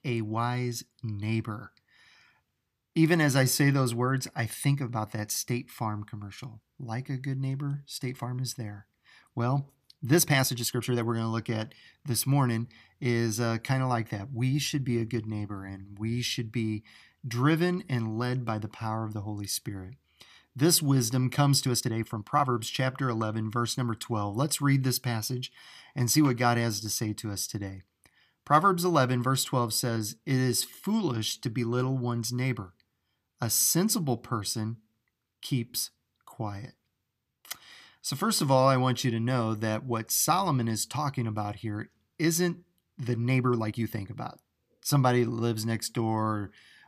a Wise Neighbor. Even as I say those words, I think about that State Farm commercial. Like a good neighbor, State Farm is there. Well, this passage of scripture that we're going to look at this morning is uh, kind of like that we should be a good neighbor and we should be driven and led by the power of the holy spirit this wisdom comes to us today from proverbs chapter 11 verse number 12 let's read this passage and see what god has to say to us today proverbs 11 verse 12 says it is foolish to belittle one's neighbor a sensible person keeps quiet so, first of all, I want you to know that what Solomon is talking about here isn't the neighbor like you think about. Somebody lives next door